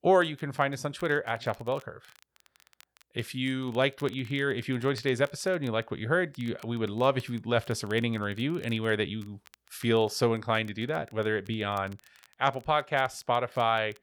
or you can find us on Twitter at Chapel Bell Curve. If you liked what you hear, if you enjoyed today's episode, and you like what you heard. You, we would love if you left us a rating and review anywhere that you feel so inclined to do that. Whether it be on Apple Podcasts, Spotify,